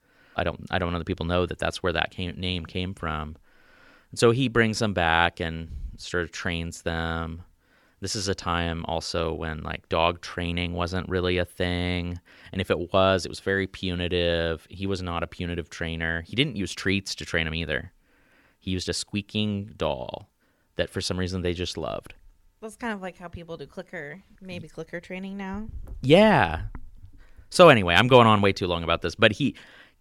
I don't, I don't know that people know that that's where that came, name came from. And so he brings them back and sort of trains them. This is a time also when like dog training wasn't really a thing. And if it was, it was very punitive. He was not a punitive trainer. He didn't use treats to train him either. He used a squeaking doll that for some reason they just loved. That's kind of like how people do clicker, maybe clicker training now. Yeah. So anyway, I'm going on way too long about this, but he